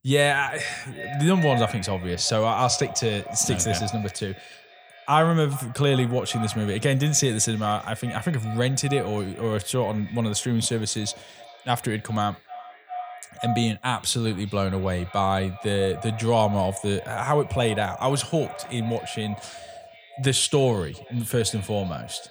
Yeah, I, the number ones. I think it's obvious. So I'll, I'll stick to stick no, to okay. this as number two. I remember clearly watching this movie again. Didn't see it at the cinema. I think I think I've rented it or or saw it on one of the streaming services after it had come out, and being absolutely blown away by the the drama of the how it played out. I was hooked in watching. The story, first and foremost. Do